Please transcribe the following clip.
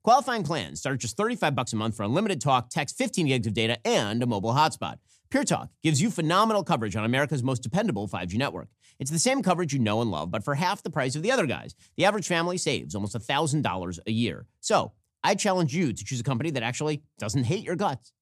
Qualifying plans start at just $35 a month for unlimited talk, text, 15 gigs of data, and a mobile hotspot peer talk gives you phenomenal coverage on america's most dependable 5g network it's the same coverage you know and love but for half the price of the other guys the average family saves almost $1000 a year so I challenge you to choose a company that actually doesn't hate your guts